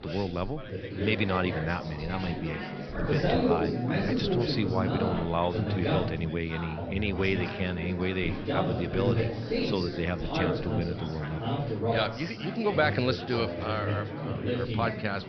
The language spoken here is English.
the world level. Maybe not even that many. That might be a. A bit too high. I, I just don't see why we don't allow them to be built anyway, any any way they can, any way they have the ability, so that they have the chance to win at the world level. Yeah, you, you can go back and listen to our, our our podcast.